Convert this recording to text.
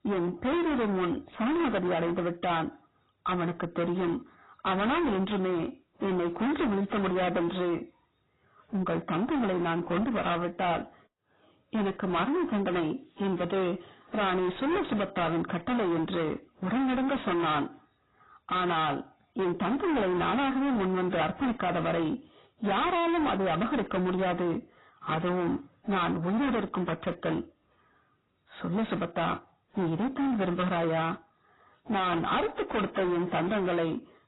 என் முன் சரணாகதி அடைந்து விட்டான் அவனுக்கு தெரியும் அவனால் என்றுமே என்னை கொன்று வீழ்த்த முடியாதென்று உங்கள் தந்தங்களை நான் கொண்டு வராவிட்டால் எனக்கு மரண தண்டனை என்பது ராணி சுல்லசுபத்தாவின் கட்டளை என்று உடல்நடுங்க சொன்னான் ஆனால் என் தந்தங்களை நானாகவே முன்வந்து வரை யாராலும் அதை அபகரிக்க முடியாது அதுவும் நான் உயிரோடு இருக்கும் பட்சத்தில் சொல்ல சுபத்தா நீ இதைத்தான் விரும்புகிறாயா நான் அறுத்து கொடுத்த என் தந்தங்களை